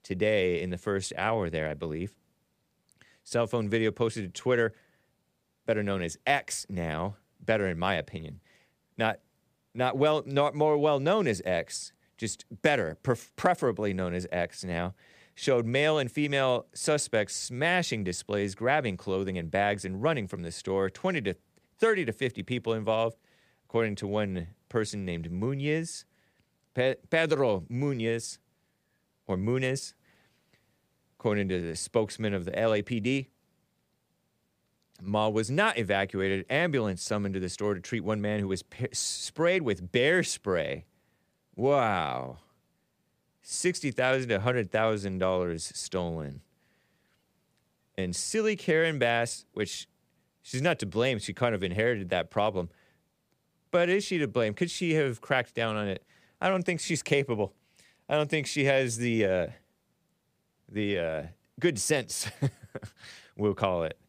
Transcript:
today in the first hour there, I believe. Cell phone video posted to Twitter, better known as X now, better in my opinion, not. Not well, not more well known as X, just better, pre- preferably known as X now. Showed male and female suspects smashing displays, grabbing clothing and bags, and running from the store. 20 to 30 to 50 people involved, according to one person named Munez, Pe- Pedro Munez, or Munez, according to the spokesman of the LAPD. Mall was not evacuated. Ambulance summoned to the store to treat one man who was pe- sprayed with bear spray. Wow, sixty thousand to hundred thousand dollars stolen. And silly Karen Bass, which she's not to blame. She kind of inherited that problem. But is she to blame? Could she have cracked down on it? I don't think she's capable. I don't think she has the uh, the uh, good sense. we'll call it